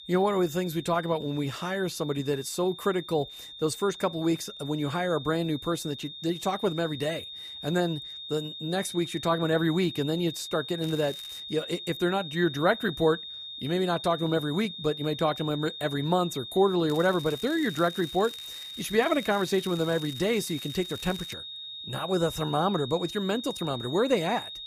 You know one of the things we talk about when we hire somebody that it's so critical those first couple of weeks when you hire a brand new person that you that you talk with them every day and then the next weeks you're talking about every week and then you start getting into that you know if they're not your direct report. You may be not talk to them every week, but you may talk to them every month or quarterly or whatever. But if they're your direct report, you should be having a conversation with them every day so you can take their temperature, not with a thermometer, but with your mental thermometer. Where are they at?